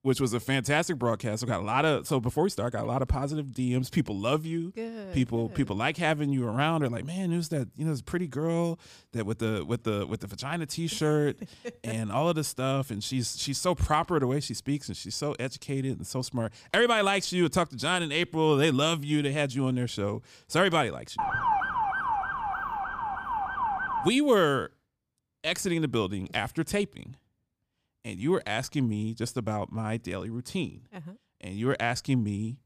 which was a fantastic broadcast, we got a lot of so before we start, got a lot of positive DMs. People love you. Good, people good. people like having you around. They're like, man, who's that? You know, this pretty girl that with the with the with the vagina t shirt and all of this stuff. And she's she's so proper the way she speaks and she's so educated and so smart. Everybody likes you. Talk to John in April. They love you. They had you on their show. So everybody likes you. We were exiting the building after taping and you were asking me just about my daily routine. Uh-huh. And you were asking me